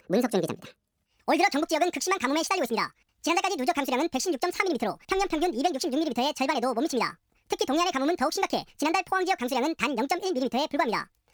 문석준 기자입니다. 올 들어 경북 지역은 극심한 가뭄에 시달리고 있습니다. 지난달까지 누적 강수량은 116.4mm로 평년 평균 266mm의 절반에도 못 미칩니다. 특히 동해안의 가뭄은 더욱 심각해 지난달 포항 지역 강수량은 단 0.1mm에 불과합니다.